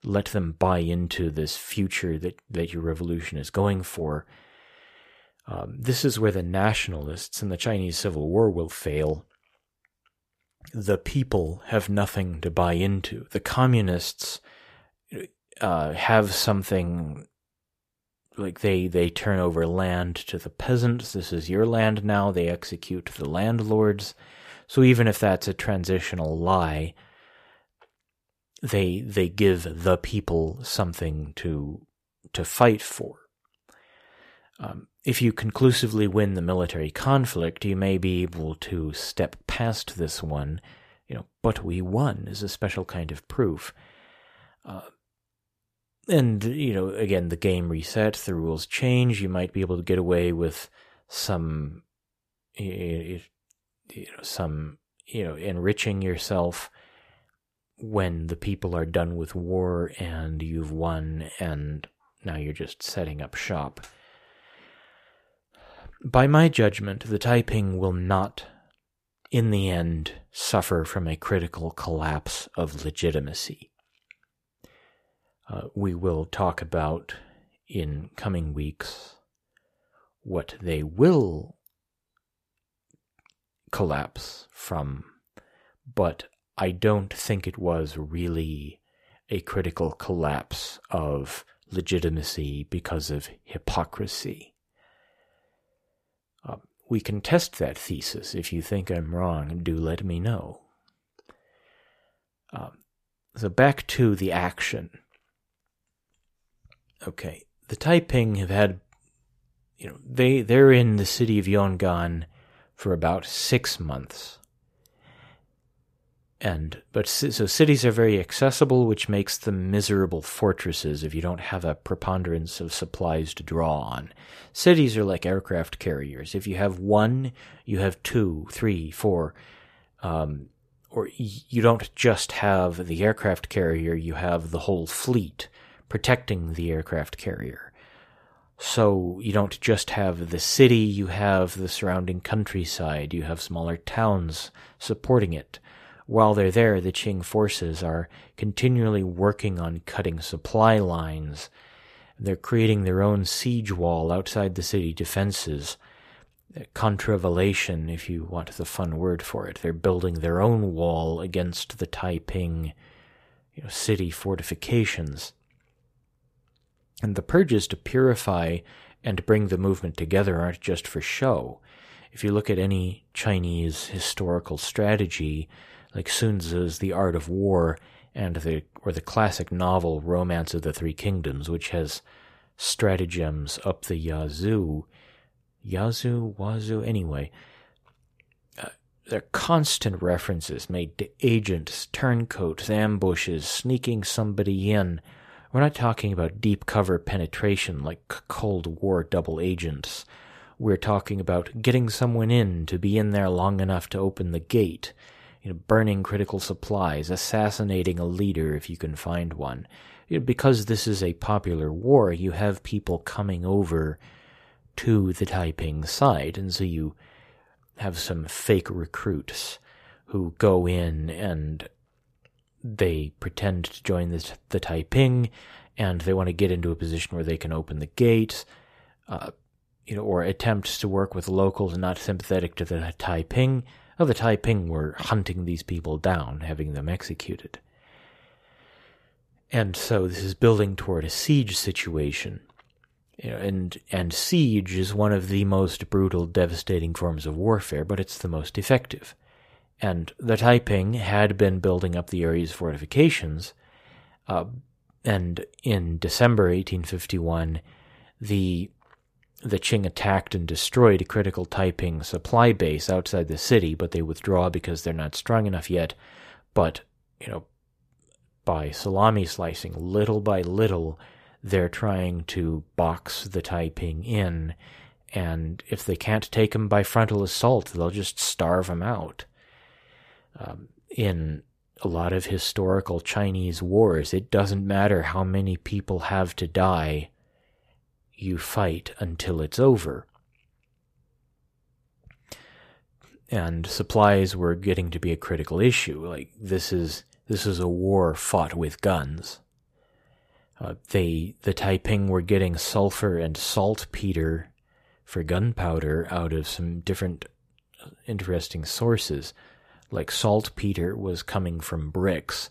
Let them buy into this future that, that your revolution is going for. Um, this is where the nationalists in the Chinese Civil War will fail. The people have nothing to buy into. The communists uh, have something like they they turn over land to the peasants. This is your land now. They execute the landlords, so even if that's a transitional lie, they they give the people something to to fight for. Um, if you conclusively win the military conflict, you may be able to step past this one. You know, but we won is a special kind of proof. Uh, and, you know, again, the game resets, the rules change, you might be able to get away with some, you know, some, you know, enriching yourself when the people are done with war and you've won and now you're just setting up shop. By my judgment, the Taiping will not, in the end, suffer from a critical collapse of legitimacy. Uh, we will talk about in coming weeks what they will collapse from, but I don't think it was really a critical collapse of legitimacy because of hypocrisy. Uh, we can test that thesis. If you think I'm wrong, do let me know. Uh, so back to the action. Okay, the Taiping have had, you know, they, they're in the city of Yongan for about six months. And, but so cities are very accessible, which makes them miserable fortresses if you don't have a preponderance of supplies to draw on. Cities are like aircraft carriers. If you have one, you have two, three, four. Um, or you don't just have the aircraft carrier, you have the whole fleet. Protecting the aircraft carrier. So you don't just have the city, you have the surrounding countryside, you have smaller towns supporting it. While they're there, the Qing forces are continually working on cutting supply lines. They're creating their own siege wall outside the city defenses. Contravelation, if you want the fun word for it. They're building their own wall against the Taiping you know, city fortifications. And the purges to purify, and bring the movement together aren't just for show. If you look at any Chinese historical strategy, like Sun Tzu's *The Art of War*, and the or the classic novel *Romance of the Three Kingdoms*, which has stratagems up the Yazoo, Yazoo, Wazoo. Anyway, uh, there are constant references made to agents, turncoats, ambushes, sneaking somebody in. We're not talking about deep cover penetration like cold war double agents. We're talking about getting someone in to be in there long enough to open the gate, you know, burning critical supplies, assassinating a leader if you can find one. You know, because this is a popular war, you have people coming over to the Taiping side, and so you have some fake recruits who go in and they pretend to join this, the Taiping, and they want to get into a position where they can open the gates, uh, you know, or attempt to work with locals not sympathetic to the Taiping. Of oh, the Taiping, were hunting these people down, having them executed, and so this is building toward a siege situation. You know, and and siege is one of the most brutal, devastating forms of warfare, but it's the most effective. And the Taiping had been building up the area's fortifications. Uh, and in December 1851, the, the Qing attacked and destroyed a critical Taiping supply base outside the city, but they withdraw because they're not strong enough yet. But, you know, by salami slicing, little by little, they're trying to box the Taiping in. And if they can't take them by frontal assault, they'll just starve them out. Um, in a lot of historical Chinese wars, it doesn't matter how many people have to die. You fight until it's over, and supplies were getting to be a critical issue. Like this is this is a war fought with guns. Uh, they the Taiping were getting sulfur and saltpeter for gunpowder out of some different interesting sources like saltpeter was coming from bricks